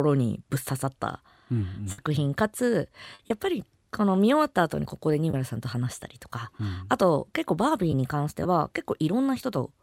にぶっ刺さった作品、はいねうんうん、かつ、やっぱり、この見終わった後にここでにむらさんと話したりとか、うん、あと、結構バービーに関しては、結構いろんな人と